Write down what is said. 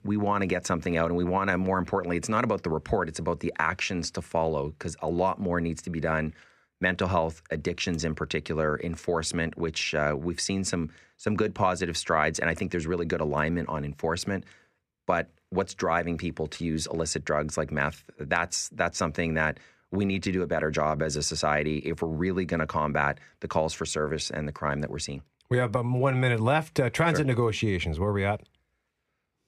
we want to get something out and we want to more importantly it's not about the report it's about the actions to follow because a lot more needs to be done Mental health, addictions in particular, enforcement. Which uh, we've seen some some good positive strides, and I think there's really good alignment on enforcement. But what's driving people to use illicit drugs like meth? That's that's something that we need to do a better job as a society if we're really going to combat the calls for service and the crime that we're seeing. We have about um, one minute left. Uh, transit sure. negotiations. Where are we at?